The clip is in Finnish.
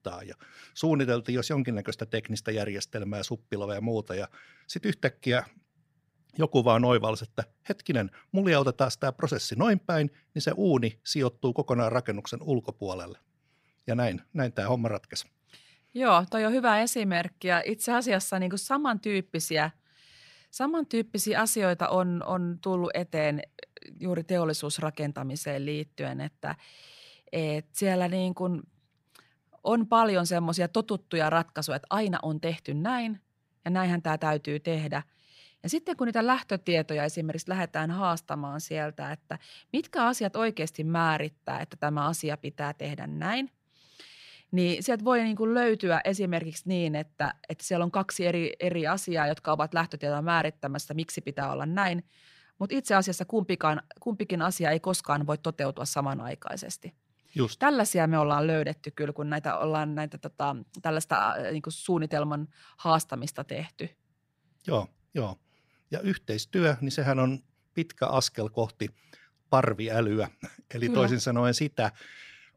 ja suunniteltiin jos jonkinnäköistä teknistä järjestelmää, suppilova ja muuta, ja sitten yhtäkkiä joku vaan oivalsi, että hetkinen, muljautetaan tämä prosessi noin päin, niin se uuni sijoittuu kokonaan rakennuksen ulkopuolelle, ja näin, näin tämä homma ratkesi. Joo, toi on hyvä esimerkki, ja itse asiassa niin samantyyppisiä, Samantyyppisiä asioita on, on tullut eteen juuri teollisuusrakentamiseen liittyen, että et siellä niin kun on paljon semmoisia totuttuja ratkaisuja, että aina on tehty näin ja näinhän tämä täytyy tehdä. Ja sitten kun niitä lähtötietoja esimerkiksi lähdetään haastamaan sieltä, että mitkä asiat oikeasti määrittää, että tämä asia pitää tehdä näin, niin sieltä voi niinku löytyä esimerkiksi niin, että, että siellä on kaksi eri, eri asiaa, jotka ovat lähtötietoa määrittämässä, miksi pitää olla näin. Mutta itse asiassa kumpikin asia ei koskaan voi toteutua samanaikaisesti. Just. Tällaisia me ollaan löydetty kyllä, kun näitä, ollaan näitä tota, tällaista niinku suunnitelman haastamista tehty. Joo, joo. ja yhteistyö, niin sehän on pitkä askel kohti parviälyä, eli toisin sanoen sitä,